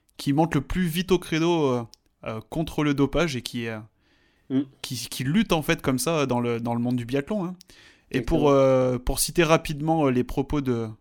qui montent le plus vite au credo. Euh, contre le dopage et qui, euh, mm. qui, qui lutte en fait comme ça dans le, dans le monde du biathlon. Hein. Et pour, euh, pour citer rapidement les propos de,